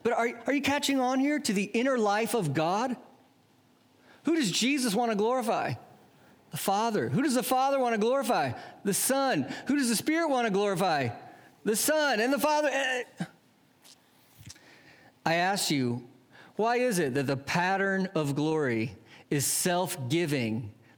But are, are you catching on here to the inner life of God? Who does Jesus want to glorify? Father, who does the father want to glorify? The son. Who does the spirit want to glorify? The son. And the father I ask you, why is it that the pattern of glory is self-giving